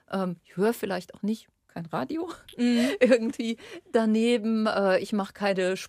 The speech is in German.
Ähm, ich höre vielleicht auch nicht. Ein Radio mm. irgendwie daneben. Äh, ich mache keine